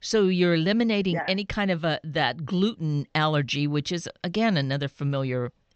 So you're eliminating yeah. any kind of a, that gluten allergy, which is again another familiar